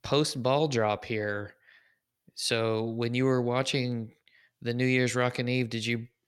post ball drop here. So when you were watching the New Year's Rock Eve, did you